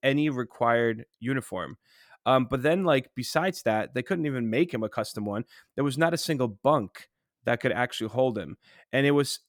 any required uniform. Um, but then, like, besides that, they couldn't even make him a custom one, there was not a single bunk. That could actually hold him, and it was